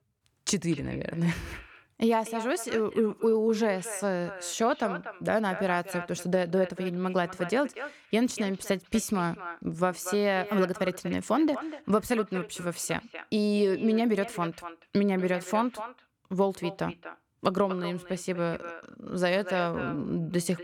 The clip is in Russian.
четыре, наверное. Я сажусь уже с счетом да, на операцию, потому что до этого я не могла этого делать. Я начинаю писать письма во все благотворительные фонды, в абсолютно вообще во все. И меня берет фонд, меня берет фонд Волтвита. Огромное им спасибо за это до сих